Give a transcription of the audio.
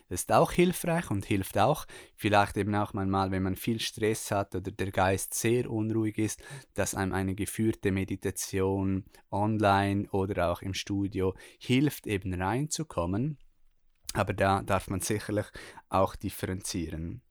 Das ist auch hilfreich und hilft auch. Vielleicht eben auch manchmal, wenn man viel Stress hat oder der Geist sehr unruhig ist, dass einem eine geführte Meditation online oder auch im Studio hilft, eben reinzukommen. Aber da darf man sicherlich auch differenzieren.